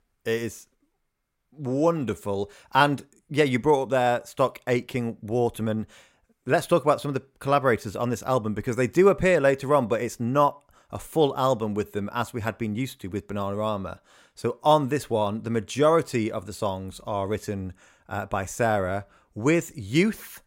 it is. Wonderful, and yeah, you brought up their stock aching Waterman. Let's talk about some of the collaborators on this album because they do appear later on, but it's not a full album with them as we had been used to with Banana Rama. So on this one, the majority of the songs are written uh, by Sarah with Youth, uh,